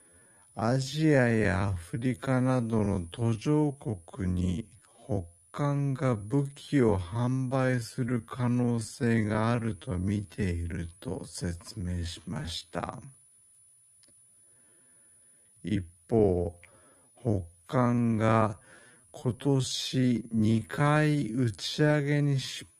アジアやアフリカなどの途上国に北韓が武器を販売する可能性があると見ていると説明しました一方北韓が今年2回打ち上げに失